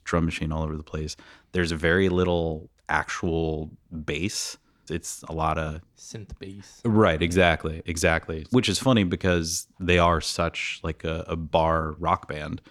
drum machine all over the place there's very little actual bass it's a lot of synth bass right exactly exactly which is funny because they are such like a, a bar rock band